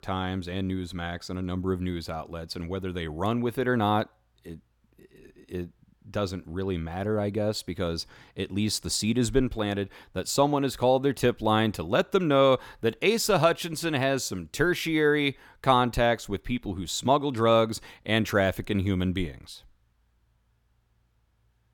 Times and Newsmax and a number of news outlets. And whether they run with it or not, it, it doesn't really matter, I guess, because at least the seed has been planted that someone has called their tip line to let them know that Asa Hutchinson has some tertiary contacts with people who smuggle drugs and traffic in human beings.